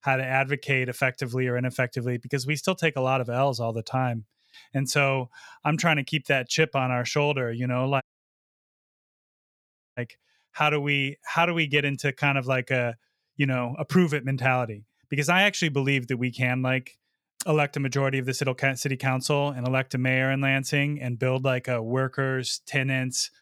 how to advocate effectively or ineffectively because we still take a lot of l's all the time and so i'm trying to keep that chip on our shoulder you know like how do we how do we get into kind of like a you know approve it mentality because i actually believe that we can like elect a majority of the city council and elect a mayor in lansing and build like a workers tenants